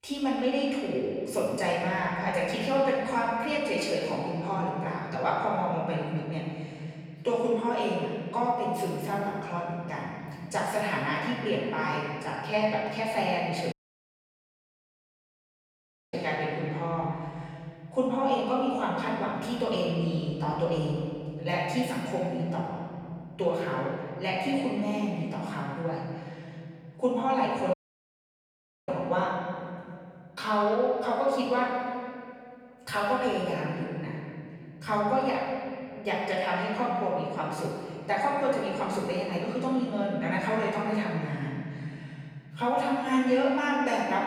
ที่มันไม่ได้ถูกสนใจมากอาจจะคิดแค่ว่าเป็นความเครียดเฉยๆของคุณพ่อหรือเปล่าแต่ว่าพอมองลงไปลึกๆเนี่ยตัวคุณพ่อเองอ่ะก็เป็นซึมเศร้าหลังคลอดเหมือนกันจากสถานะที่เปลี่ยนไปจากแค่แบบแค่แฟนเฉยๆกลายเป็นคุณพ่อคุณพ่อเองก็มีความคาดหวังที่ตัวเองมีต่อตัวเองและที่สังคมมีต่อตัวเขาและที่คุณแม่มีต่อเขาด้วยคุณพ่อหลายคนบอกว่าเขาเขาก็คิดว่าเขาก็พยายามอยู่นะเขาก็อยากอยากจะทําให้ครอบครัวมีความสุขแต่ครอบครัวจะมีความสุขได้ยังไงก็คือต้องมีเงินนะนะเขาเลยต้องไปทํางานเขาก็ทงานเยอะมากแบกรับ